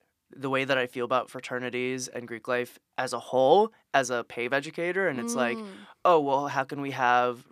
the way that I feel about fraternities and Greek life as a whole, as a pave educator, and mm-hmm. it's like, oh well, how can we have